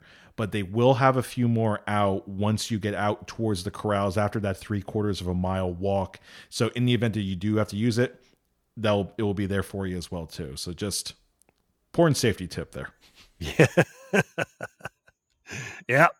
but they will have a few more out once you get out towards the corrals after that three quarters of a mile walk so in the event that you do have to use it it will be there for you as well too so just porn safety tip there